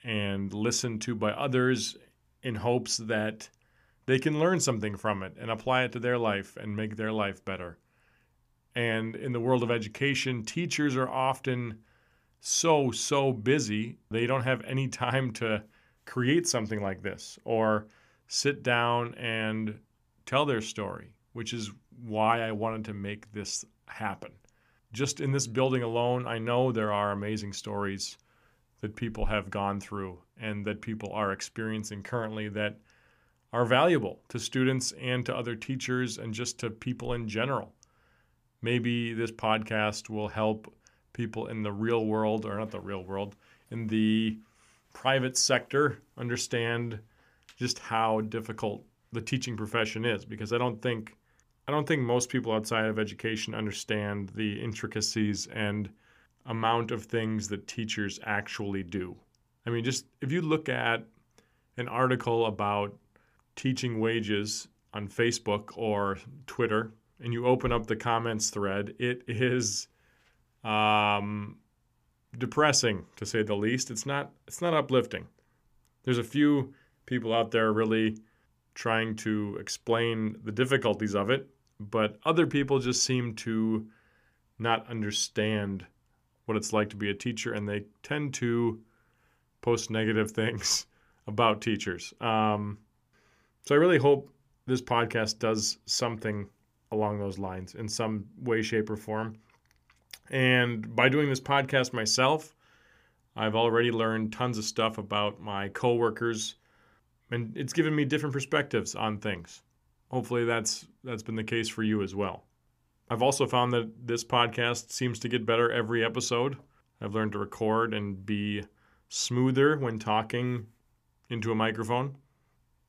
and listen to by others in hopes that they can learn something from it and apply it to their life and make their life better and in the world of education teachers are often so so busy they don't have any time to create something like this or sit down and tell their story which is why I wanted to make this happen. Just in this building alone, I know there are amazing stories that people have gone through and that people are experiencing currently that are valuable to students and to other teachers and just to people in general. Maybe this podcast will help people in the real world or not the real world, in the private sector understand just how difficult the teaching profession is because I don't think. I don't think most people outside of education understand the intricacies and amount of things that teachers actually do. I mean, just if you look at an article about teaching wages on Facebook or Twitter, and you open up the comments thread, it is um, depressing to say the least. It's not. It's not uplifting. There's a few people out there really trying to explain the difficulties of it. But other people just seem to not understand what it's like to be a teacher, and they tend to post negative things about teachers. Um, so, I really hope this podcast does something along those lines in some way, shape, or form. And by doing this podcast myself, I've already learned tons of stuff about my coworkers, and it's given me different perspectives on things. Hopefully that's that's been the case for you as well. I've also found that this podcast seems to get better every episode. I've learned to record and be smoother when talking into a microphone.